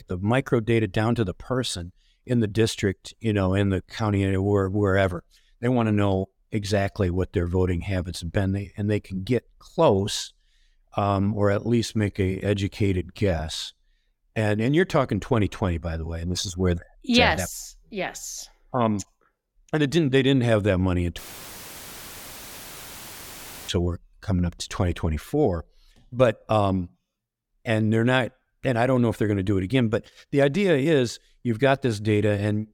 the micro data down to the person in the district, you know, in the county, or wherever. They want to know exactly what their voting habits have been. They and they can get close, um, or at least make a educated guess. And and you're talking 2020, by the way, and this is where Yes. That. Yes. Um and it didn't they didn't have that money in 2022. So um so we're coming up to 2024. But um and they're not and I don't know if they're going to do it again. But the idea is You've got this data, and